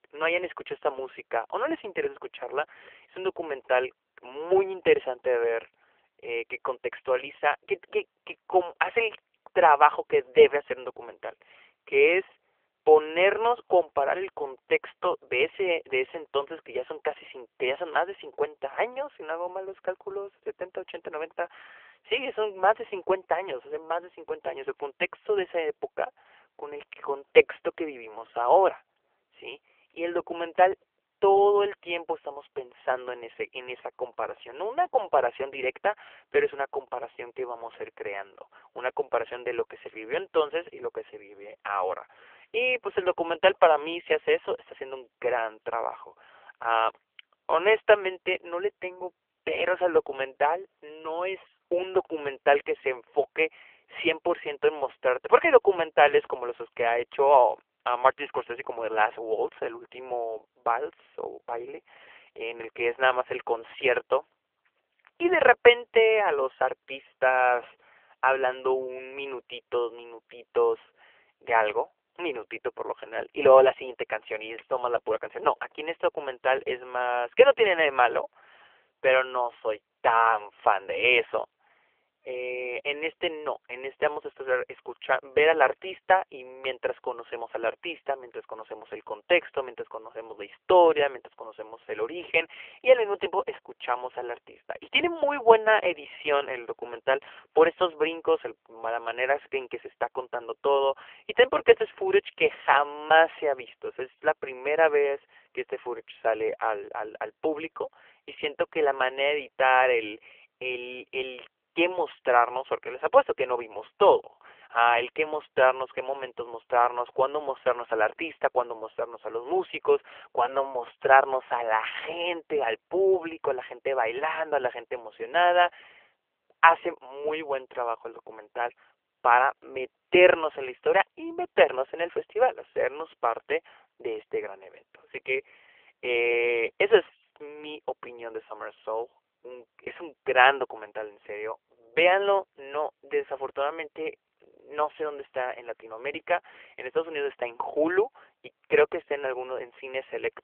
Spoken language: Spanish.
no hayan escuchado esta música o no les interesa escucharla es un documental muy interesante de ver, eh, que contextualiza, que, que, que com- hace el trabajo que debe hacer un documental, que es ponernos, comparar el contexto de ese, de ese entonces, que ya, son casi c- que ya son más de 50 años, si no hago mal los cálculos, 70, 80, 90, sí, ya son más de 50 años, hace más de 50 años, el contexto de esa época con el contexto que vivimos ahora, ¿sí? Y el documental todo el tiempo estamos pensando en, ese, en esa comparación. No una comparación directa, pero es una comparación que vamos a ir creando. Una comparación de lo que se vivió entonces y lo que se vive ahora. Y pues el documental para mí se si hace eso. Está haciendo un gran trabajo. Uh, honestamente no le tengo peros al documental. No es un documental que se enfoque 100% en mostrarte. Porque hay documentales como los que ha hecho... Oh, a Martin Scorsese como The Last Waltz, el último vals o baile, en el que es nada más el concierto, y de repente a los artistas hablando un minutito, minutitos de algo, un minutito por lo general, y luego la siguiente canción, y esto más la pura canción. No, aquí en este documental es más que no tiene nada de malo, pero no soy tan fan de eso. Eh, en este no, en este vamos a escuchar, ver al artista y mientras conocemos al artista mientras conocemos el contexto, mientras conocemos la historia, mientras conocemos el origen y al mismo tiempo escuchamos al artista y tiene muy buena edición el documental por estos brincos el, la manera en que se está contando todo y también porque este es footage que jamás se ha visto, Esa es la primera vez que este footage sale al, al, al público y siento que la manera de editar el... el, el qué mostrarnos, porque les apuesto que no vimos todo, ah, el qué mostrarnos, qué momentos mostrarnos, cuándo mostrarnos al artista, cuándo mostrarnos a los músicos, cuándo mostrarnos a la gente, al público, a la gente bailando, a la gente emocionada. Hace muy buen trabajo el documental para meternos en la historia y meternos en el festival, hacernos parte de este gran evento. Así que eh, esa es mi opinión de Summer Soul es un gran documental en serio véanlo no desafortunadamente no sé dónde está en Latinoamérica en Estados Unidos está en Hulu y creo que está en algunos en cines